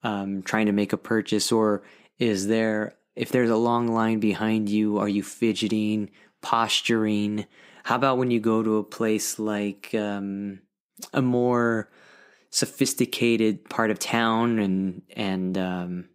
trying to make a purchase, or is there if there's a long line behind you, are you fidgeting, posturing? How about when you go to a place like um, a more sophisticated part of town, and and